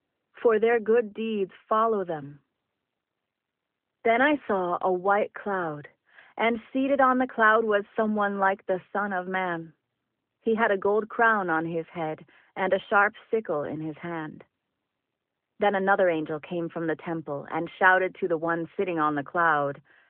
for their good deeds follow them. Then I saw a white cloud, and seated on the cloud was someone like the Son of Man. He had a gold crown on his head and a sharp sickle in his hand. Then another angel came from the temple and shouted to the one sitting on the cloud